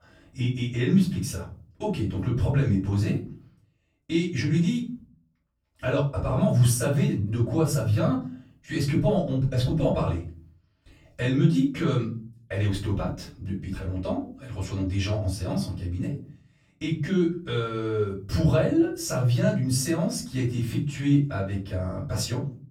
et, et, et elle m'explique ça. Ok, donc le problème est posé. Et je lui dis... Alors apparemment, vous savez de quoi ça vient. Est-ce, que on, est-ce qu'on peut en parler Elle me dit qu'elle est ostéopathe depuis très longtemps. Elle reçoit donc des gens en séance, en cabinet. Et que euh, pour elle, ça vient d'une séance qui a été effectuée avec un patient.